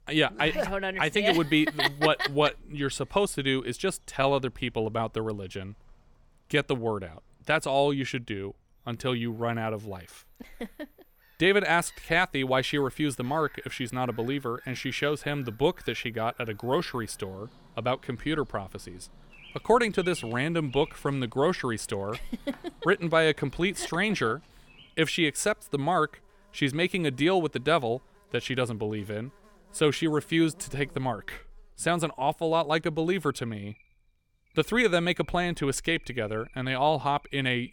yeah, I I, don't understand. I think it would be what what you're supposed to do is just tell other people about their religion, get the word out. That's all you should do until you run out of life. david asked kathy why she refused the mark if she's not a believer and she shows him the book that she got at a grocery store about computer prophecies according to this random book from the grocery store written by a complete stranger if she accepts the mark she's making a deal with the devil that she doesn't believe in so she refused to take the mark sounds an awful lot like a believer to me the three of them make a plan to escape together and they all hop in a